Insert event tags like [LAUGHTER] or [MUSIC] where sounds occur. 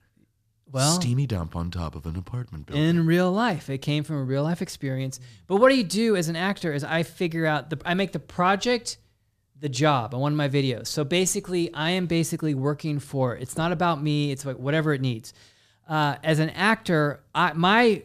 [LAUGHS] well, steamy dump on top of an apartment building in real life it came from a real life experience but what do you do as an actor is i figure out the, i make the project the job i of my videos so basically i am basically working for it's not about me it's like whatever it needs uh, as an actor i my